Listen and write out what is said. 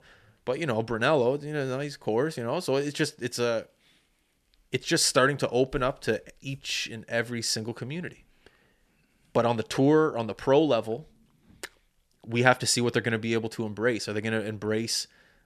but you know, Brunello, you know, nice course, you know? So it's just it's a it's just starting to open up to each and every single community. But on the tour, on the pro level, we have to see what they're going to be able to embrace. Are they going to embrace